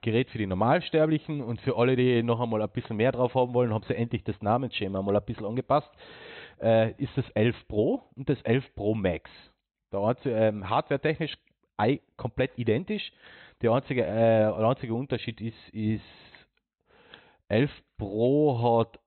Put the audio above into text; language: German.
Gerät für die Normalsterblichen und für alle, die noch einmal ein bisschen mehr drauf haben wollen, haben sie endlich das Namensschema mal ein bisschen angepasst. Äh, ist das 11 Pro und das 11 Pro Max. Der einzige, ähm, Hardware-technisch äh, komplett identisch, der einzige, äh, der einzige Unterschied ist, ist 11 Pro hat